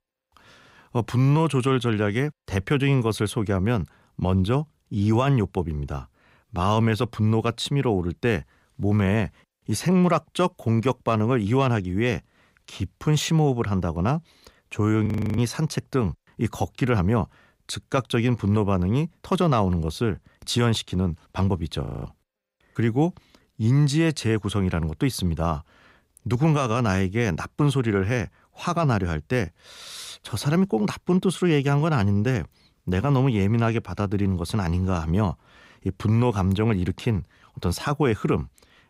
분노 조절 전략의 대표적인 것을 소개하면 먼저 이완요법입니다 마음에서 분노가 치밀어 오를 때 몸에 이 생물학적 공격반응을 이완하기 위해 깊은 심호흡을 한다거나 조용히 산책 등이 걷기를 하며 즉각적인 분노 반응이 터져 나오는 것을 지연시키는 방법이죠 그리고 인지의 재구성이라는 것도 있습니다 누군가가 나에게 나쁜 소리를 해 화가 나려 할때저 사람이 꼭 나쁜 뜻으로 얘기한 건 아닌데 내가 너무 예민하게 받아들이는 것은 아닌가 하며 이 분노감정을 일으킨 어떤 사고의 흐름